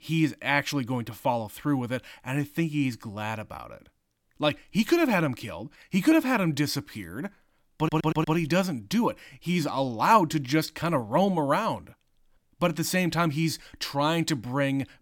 He's actually going to follow through with it. and I think he's glad about it. Like he could have had him killed. He could have had him disappeared, but he doesn't do it. He's allowed to just kind of roam around. But at the same time, he's trying to bring